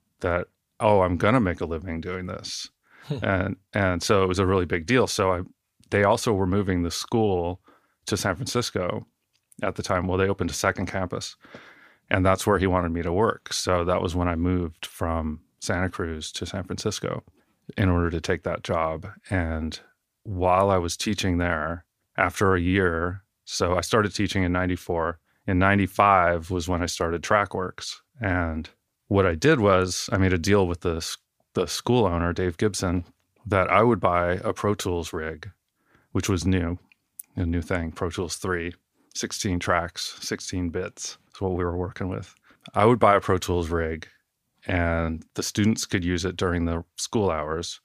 that, oh, I'm going to make a living doing this. and, and so it was a really big deal. So I, they also were moving the school to San Francisco at the time. Well, they opened a second campus, and that's where he wanted me to work. So that was when I moved from Santa Cruz to San Francisco in order to take that job. And while I was teaching there, after a year, so I started teaching in 94. In 95 was when I started Trackworks. And what I did was I made a deal with the, the school owner, Dave Gibson, that I would buy a Pro Tools rig, which was new, a new thing, Pro Tools 3. 16 tracks, 16 bits is what we were working with. I would buy a Pro Tools rig, and the students could use it during the school hours